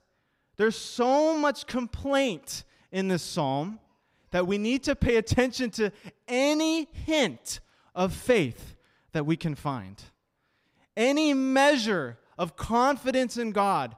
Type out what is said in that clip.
There's so much complaint in this psalm that we need to pay attention to any hint of faith that we can find. Any measure of confidence in God,